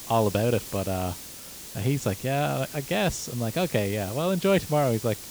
all about it but uh he's like yeah i guess i'm like okay yeah well enjoy tomorrow he's like